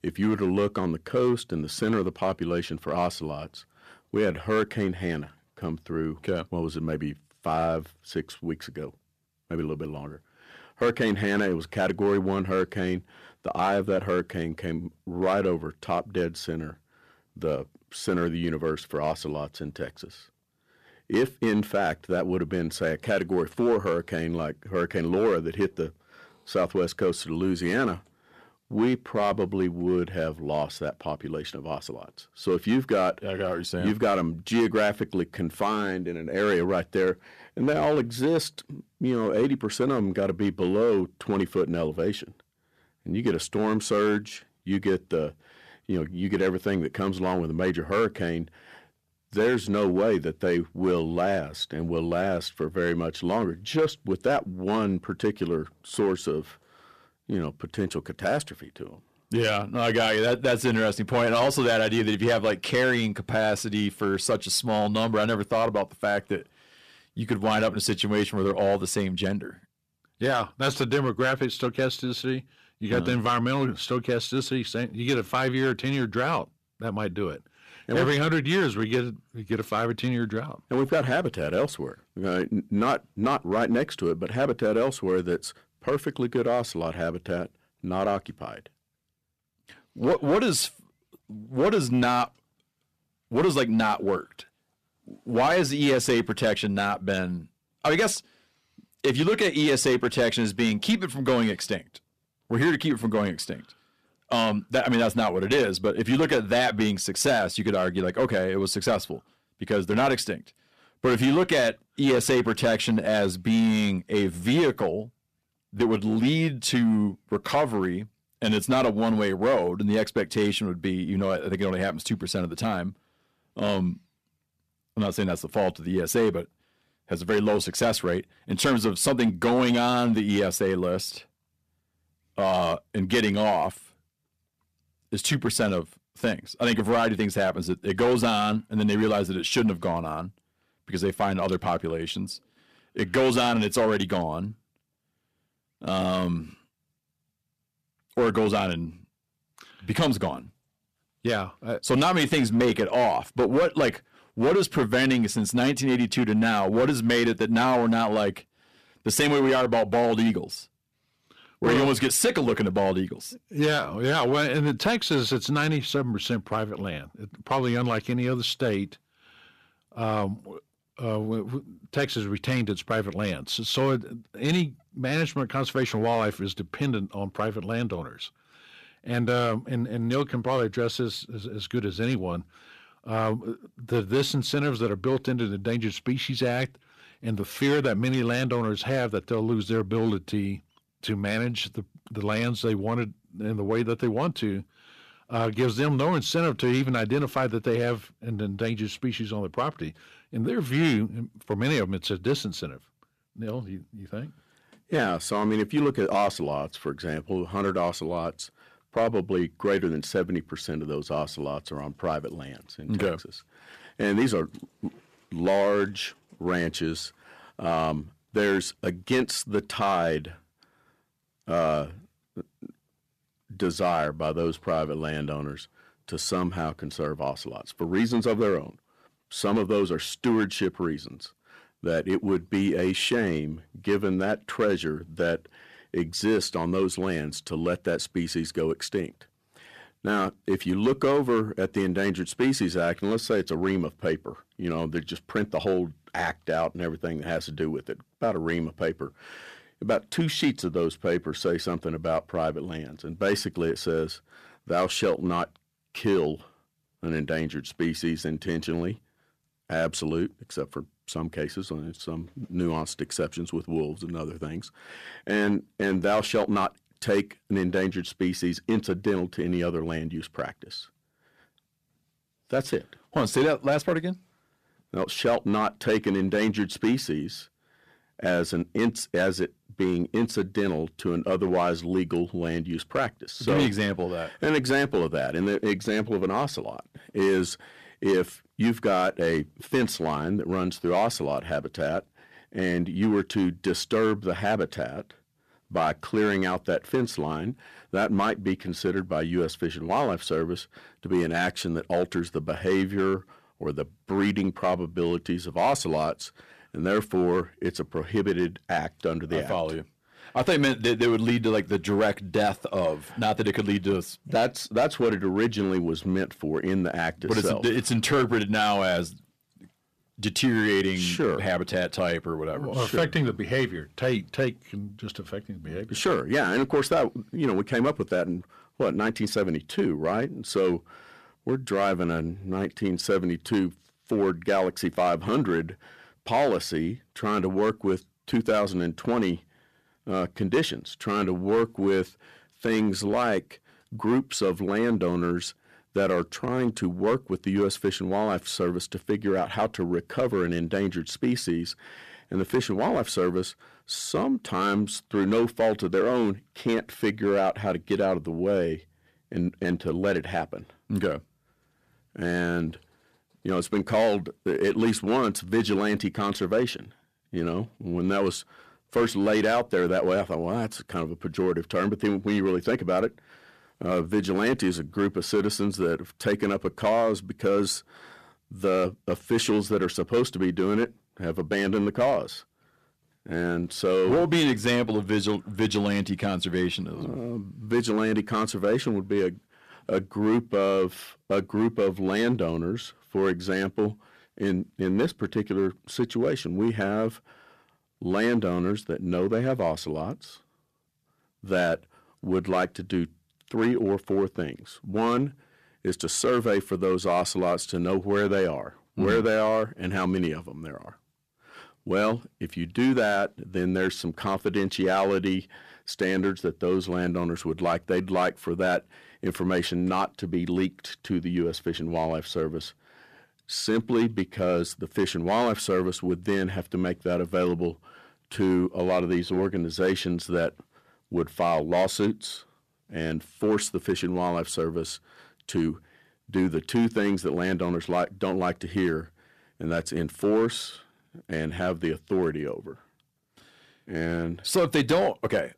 if you were to look on the coast and the center of the population for ocelots, we had hurricane hannah come through. Okay. what was it? maybe five, six weeks ago? maybe a little bit longer? hurricane hannah, it was category one hurricane. the eye of that hurricane came right over top dead center. the – Center of the universe for ocelots in Texas. If, in fact, that would have been, say, a Category Four hurricane like Hurricane Laura that hit the southwest coast of Louisiana, we probably would have lost that population of ocelots. So, if you've got, yeah, I got what you're saying. you've got them geographically confined in an area right there, and they all exist, you know, eighty percent of them got to be below twenty foot in elevation, and you get a storm surge, you get the you know, you get everything that comes along with a major hurricane. There's no way that they will last, and will last for very much longer, just with that one particular source of, you know, potential catastrophe to them. Yeah, no, I got you. That that's an interesting point, and also that idea that if you have like carrying capacity for such a small number, I never thought about the fact that you could wind up in a situation where they're all the same gender. Yeah, that's the demographic stochasticity. You got no. the environmental yeah. stochasticity. saying You get a five-year or ten-year drought that might do it. And Every hundred years, we get we get a five or ten-year drought. And we've got habitat elsewhere, right? Not, not right next to it, but habitat elsewhere that's perfectly good ocelot habitat, not occupied. What what is what is not what is like not worked? Why has ESA protection not been? I guess if you look at ESA protection as being keep it from going extinct we're here to keep it from going extinct um, that, i mean that's not what it is but if you look at that being success you could argue like okay it was successful because they're not extinct but if you look at esa protection as being a vehicle that would lead to recovery and it's not a one way road and the expectation would be you know i think it only happens 2% of the time um, i'm not saying that's the fault of the esa but it has a very low success rate in terms of something going on the esa list uh, and getting off is two percent of things I think a variety of things happens it, it goes on and then they realize that it shouldn't have gone on because they find other populations it goes on and it's already gone um or it goes on and becomes gone yeah so not many things make it off but what like what is preventing since 1982 to now what has made it that now we're not like the same way we are about bald eagles where you well, almost get sick of looking at bald eagles. Yeah, yeah. Well, and in Texas, it's 97% private land. It, probably unlike any other state, um, uh, Texas retained its private lands. So, so any management conservation wildlife is dependent on private landowners. And um, and, and Neil can probably address this as, as good as anyone. Uh, the disincentives that are built into the Endangered Species Act and the fear that many landowners have that they'll lose their ability – to manage the, the lands they wanted in the way that they want to uh, gives them no incentive to even identify that they have an endangered species on the property. In their view, for many of them, it's a disincentive. Neil, you, you think? Yeah. So, I mean, if you look at ocelots, for example, 100 ocelots, probably greater than 70% of those ocelots are on private lands in okay. Texas. And these are large ranches. Um, there's against the tide uh... Desire by those private landowners to somehow conserve ocelots for reasons of their own. Some of those are stewardship reasons that it would be a shame, given that treasure that exists on those lands, to let that species go extinct. Now, if you look over at the Endangered Species Act, and let's say it's a ream of paper, you know, they just print the whole act out and everything that has to do with it, about a ream of paper. About two sheets of those papers say something about private lands, and basically it says, "Thou shalt not kill an endangered species intentionally." Absolute, except for some cases and some nuanced exceptions with wolves and other things, and and thou shalt not take an endangered species incidental to any other land use practice. That's it. Want to say that last part again? Thou shalt not take an endangered species as an as it. Being incidental to an otherwise legal land use practice. So, Give me an example of that. An example of that, and the example of an ocelot is, if you've got a fence line that runs through ocelot habitat, and you were to disturb the habitat by clearing out that fence line, that might be considered by U.S. Fish and Wildlife Service to be an action that alters the behavior or the breeding probabilities of ocelots. And therefore, it's a prohibited act under the act. I follow act. You. I thought it meant that it would lead to like the direct death of. Not that it could lead to. This. That's that's what it originally was meant for in the act. Itself. But it's, it's interpreted now as deteriorating sure. habitat type or whatever, or sure. affecting the behavior. Take, take just affecting the behavior. Sure. Yeah. And of course that you know we came up with that in what 1972, right? And so we're driving a 1972 Ford Galaxy 500. Policy trying to work with 2020 uh, conditions, trying to work with things like groups of landowners that are trying to work with the U.S. Fish and Wildlife Service to figure out how to recover an endangered species, and the Fish and Wildlife Service sometimes, through no fault of their own, can't figure out how to get out of the way and and to let it happen. Okay, and you know, it's been called at least once vigilante conservation. You know, when that was first laid out there that way, I thought, well, that's kind of a pejorative term. But then when you really think about it, uh, vigilante is a group of citizens that have taken up a cause because the officials that are supposed to be doing it have abandoned the cause. And so... What would be an example of vigil- vigilante conservationism? Uh, vigilante conservation would be a a group of a group of landowners for example in in this particular situation we have landowners that know they have ocelots that would like to do three or four things one is to survey for those ocelots to know where they are where mm-hmm. they are and how many of them there are well if you do that then there's some confidentiality standards that those landowners would like they'd like for that information not to be leaked to the US Fish and Wildlife Service simply because the Fish and Wildlife Service would then have to make that available to a lot of these organizations that would file lawsuits and force the Fish and Wildlife Service to do the two things that landowners like don't like to hear and that's enforce and have the authority over and so if they don't okay